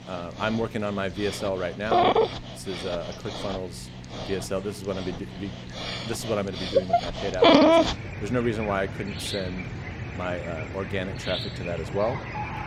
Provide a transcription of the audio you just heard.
I'm working on my VSL right now. This is a, a Click Funnels VSL. This is what I'm be, be this is what I'm going to be doing with my paid advertising. There's no reason why I couldn't send my uh, organic traffic to that as well,